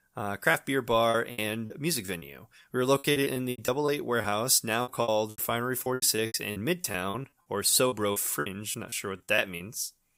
uh, craft beer bar and music venue. We are located in the Double Eight Warehouse, now called Refinery Forty Six, in Midtown or SoBro Fringe. Not sure what that means.